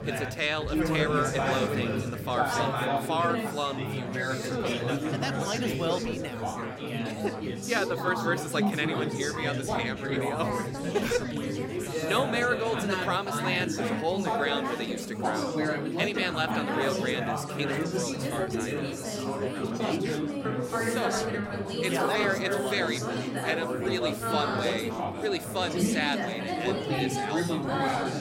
It's a tale of terror and loathing in the far flung future. That's hard to say. And that might as well be now. yeah, the first verse is like, Can anyone hear me on this ham radio? no marigolds in the promised land. There's a hole in the ground where they used to grow. Any man left on the Rio Grande is king of the world, as far as I know, is the chorus, which is just so good. It's, yeah, very, is, it's very bleak and a really they, fun way, really fun, sad way to end this album.